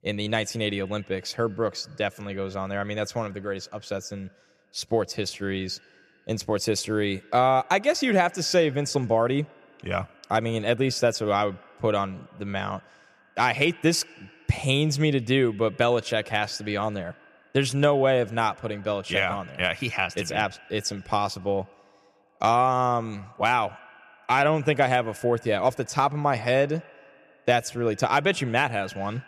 the 1980 Olympics. Herb Brooks definitely goes on there. I mean, that's one of the greatest upsets in sports histories in sports history. Uh, I guess you'd have to say Vince Lombardi. Yeah, I mean, at least that's what I would put on the mount. I hate this. Pains me to do, but Belichick has to be on there. There's no way of not putting Belichick yeah, on there. Yeah, he has. To it's be. Ab- it's impossible. Um, wow, I don't think I have a fourth yet. Off the top of my head, that's really tough. I bet you Matt has one.